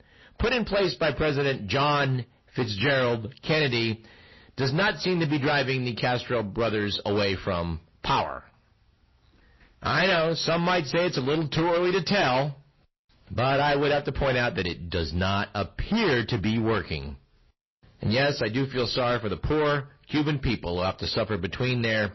Put in place by President John Fitzgerald Kennedy does not seem to be driving the Castro brothers away from power. I know some might say it's a little too early to tell, but I would have to point out that it does not appear to be working. And yes, I do feel sorry for the poor Cuban people who have to suffer between their